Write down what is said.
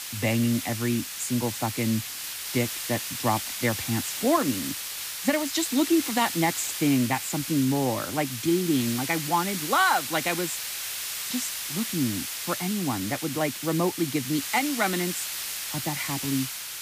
banging every single fucking. Dick that dropped their pants for me, was that I was just looking for that next thing, that something more, like dating. Like I wanted love. Like I was just looking for anyone that would like remotely give me any remnants of that happily